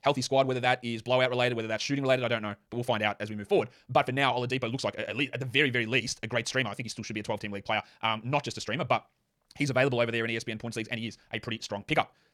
healthy squad, whether that is blowout related, whether that's shooting related—I don't know—but we'll find out as we move forward. But for now, Oladipo looks like a, at least at the very very least a great streamer. I think he still should be a 12-team league player, um, not just a streamer, but he's available over there in espn points leagues and he is a pretty strong pickup